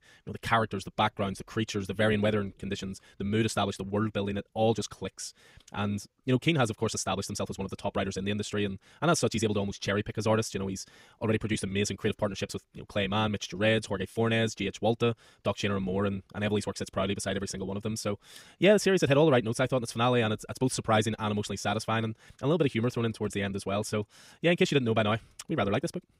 You know the characters, the backgrounds, the creatures, the varying weather and conditions, the mood established, the world building—it all just clicks. And you know, Keane has, of course, established himself as one of the top writers in the industry, and, and as such, he's able to almost cherry pick his artists. You know, he's already produced amazing creative partnerships with you know Clay Mann, Mitch Gerads, Jorge Fornes, G H. Walta doc Jenner and more and, and Evelise work sits proudly beside every single one of them. So yeah, the series that had all the right notes. I thought in its finale and it's it's both surprising and emotionally satisfying and, and a little bit of humor thrown in towards the end as well. So yeah, in case you didn't know by now, we rather like this book.